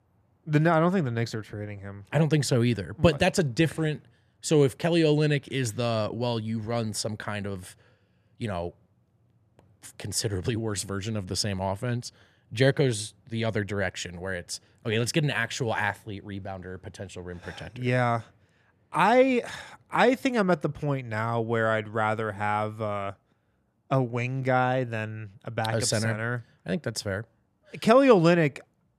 The, I don't think the Knicks are trading him. I don't think so either. But what? that's a different. So if Kelly Olinick is the, well, you run some kind of, you know, considerably worse version of the same offense, Jericho's the other direction where it's, okay, let's get an actual athlete rebounder, potential rim protector. Yeah. I I think I'm at the point now where I'd rather have a, a wing guy than a back center. center. I think that's fair. Kelly Olinick